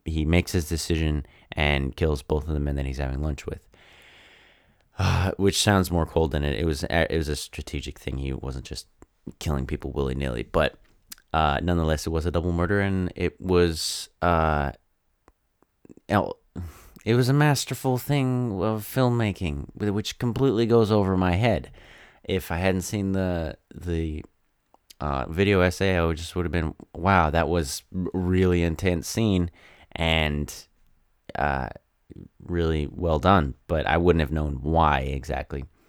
he makes his decision and kills both of them. And then he's having lunch with, uh, which sounds more cold than it. It was it was a strategic thing; he wasn't just killing people willy nilly, but uh, nonetheless, it was a double murder, and it was. Uh, you know, it was a masterful thing of filmmaking which completely goes over my head if i hadn't seen the the uh, video essay i would just would have been wow that was really intense scene and uh, really well done but i wouldn't have known why exactly